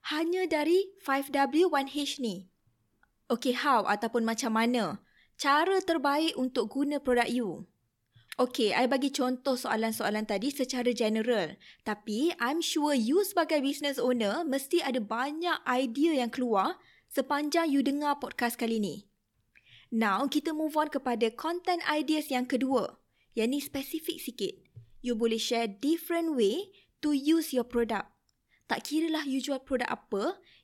hanya dari 5W1H ni. Okey, how ataupun macam mana? Cara terbaik untuk guna produk you. Okey, I bagi contoh soalan-soalan tadi secara general. Tapi, I'm sure you sebagai business owner mesti ada banyak idea yang keluar sepanjang you dengar podcast kali ni. Now, kita move on kepada content ideas yang kedua. Yang ni spesifik sikit. You boleh share different way to use your product. Tak kira lah you jual produk apa,